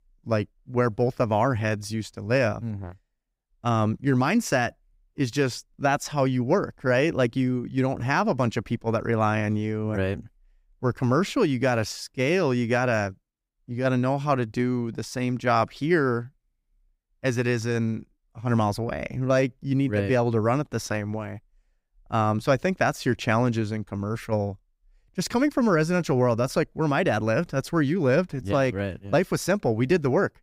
like where both of our heads used to live. Mm-hmm. Um, your mindset is just that's how you work, right? Like you you don't have a bunch of people that rely on you, right? And, where commercial, you got to scale, you got to, you got to know how to do the same job here as it is in hundred miles away. Like you need right. to be able to run it the same way. Um, so I think that's your challenges in commercial. Just coming from a residential world, that's like where my dad lived. That's where you lived. It's yeah, like right. yeah. life was simple. We did the work.